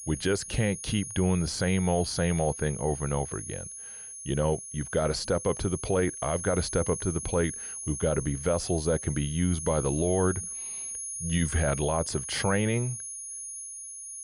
We just can't keep doing the same old, same old thing over and over again. You know, you've got to step up to the plate. I've got to step up to the plate. We've got to be vessels that can be used by the Lord. You've had lots of training,